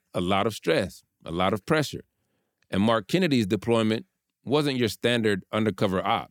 a lot of stress, a lot of pressure. And Mark Kennedy's deployment wasn't your standard undercover